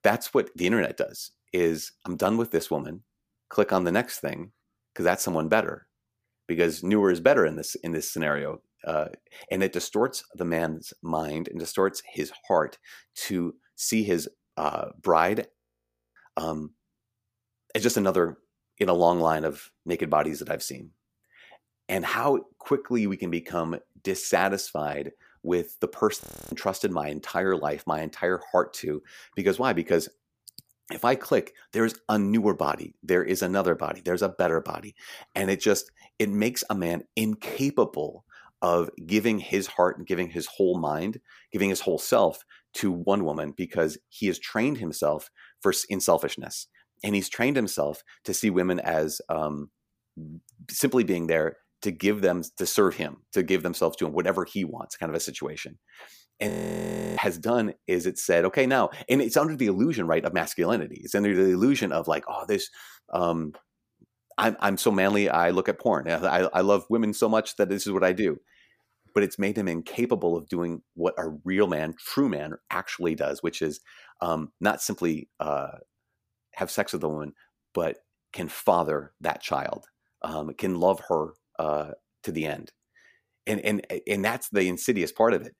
that's what the internet does is i'm done with this woman click on the next thing because that's someone better because newer is better in this in this scenario uh, and it distorts the man's mind and distorts his heart to see his uh, bride um, as just another in a long line of naked bodies that i've seen and how quickly we can become dissatisfied with the person entrusted my entire life my entire heart to because why because if i click there is a newer body there is another body there's a better body and it just it makes a man incapable of giving his heart and giving his whole mind giving his whole self to one woman because he has trained himself for, in selfishness and he's trained himself to see women as um, simply being there to give them, to serve him, to give themselves to him, whatever he wants, kind of a situation. And has done is it said, okay, now, and it's under the illusion, right, of masculinity. It's under the illusion of like, oh, this, um, I'm, I'm so manly, I look at porn. I, I love women so much that this is what I do. But it's made him incapable of doing what a real man, true man actually does, which is um, not simply uh, have sex with a woman, but can father that child, um, can love her, uh, to the end. And and and that's the insidious part of it.